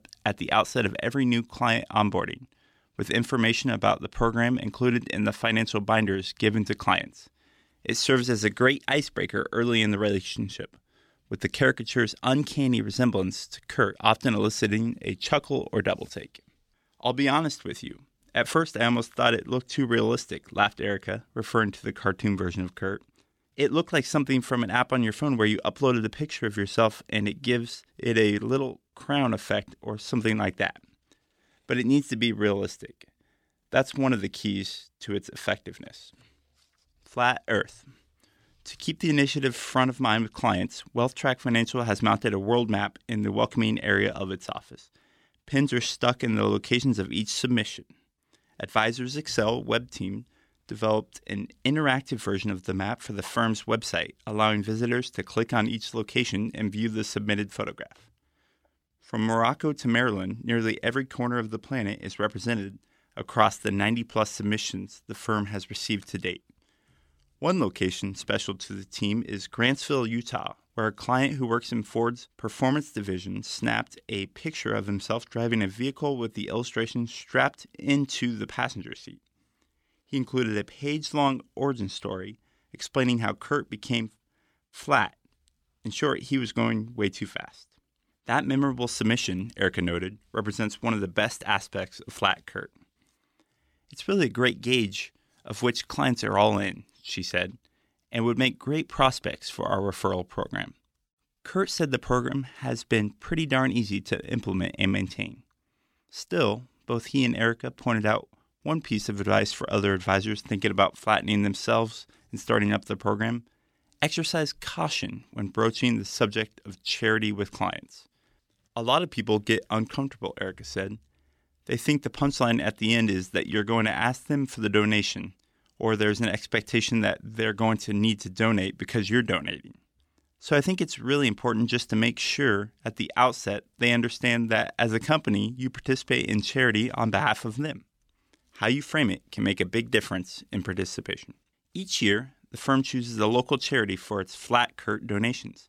at the outset of every new client onboarding, with information about the program included in the financial binders given to clients. It serves as a great icebreaker early in the relationship, with the caricature's uncanny resemblance to Kurt often eliciting a chuckle or double take. I'll be honest with you. At first, I almost thought it looked too realistic, laughed Erica, referring to the cartoon version of Kurt. It looked like something from an app on your phone where you uploaded a picture of yourself and it gives it a little crown effect or something like that. But it needs to be realistic. That's one of the keys to its effectiveness. Flat Earth. To keep the initiative front of mind with clients, WealthTrack Financial has mounted a world map in the welcoming area of its office. Pins are stuck in the locations of each submission. Advisors Excel web team developed an interactive version of the map for the firm's website, allowing visitors to click on each location and view the submitted photograph. From Morocco to Maryland, nearly every corner of the planet is represented across the 90 plus submissions the firm has received to date. One location special to the team is Grantsville, Utah. Where a client who works in Ford's performance division snapped a picture of himself driving a vehicle with the illustration strapped into the passenger seat. He included a page long origin story explaining how Kurt became flat. In short, he was going way too fast. That memorable submission, Erica noted, represents one of the best aspects of Flat Kurt. It's really a great gauge of which clients are all in, she said. And would make great prospects for our referral program. Kurt said the program has been pretty darn easy to implement and maintain. Still, both he and Erica pointed out one piece of advice for other advisors thinking about flattening themselves and starting up the program exercise caution when broaching the subject of charity with clients. A lot of people get uncomfortable, Erica said. They think the punchline at the end is that you're going to ask them for the donation. Or there's an expectation that they're going to need to donate because you're donating. So I think it's really important just to make sure at the outset they understand that as a company, you participate in charity on behalf of them. How you frame it can make a big difference in participation. Each year, the firm chooses a local charity for its flat curt donations.